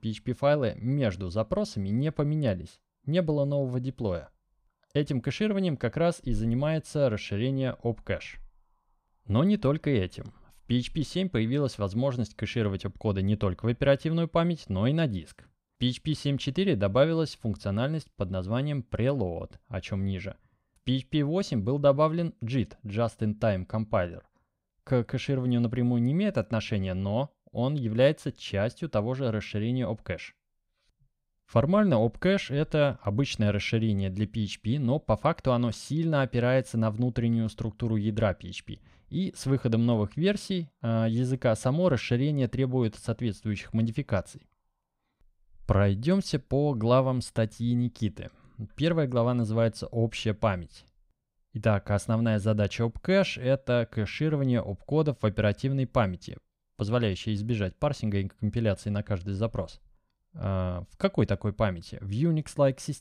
PHP-файлы между запросами не поменялись, не было нового диплоя. Этим кэшированием как раз и занимается расширение кэш. Но не только этим. В PHP 7 появилась возможность кэшировать обкоды не только в оперативную память, но и на диск. В PHP 7.4 добавилась функциональность под названием Preload, о чем ниже. В PHP 8 был добавлен JIT, Just-in-Time Compiler. К кэшированию напрямую не имеет отношения, но он является частью того же расширения обкэш. Формально обкэш — это обычное расширение для PHP, но по факту оно сильно опирается на внутреннюю структуру ядра PHP. И с выходом новых версий языка само расширение требует соответствующих модификаций. Пройдемся по главам статьи Никиты. Первая глава называется Общая память. Итак, основная задача обкэш это кэширование оп-кодов в оперативной памяти, позволяющее избежать парсинга и компиляции на каждый запрос. В какой такой памяти? В Unix-like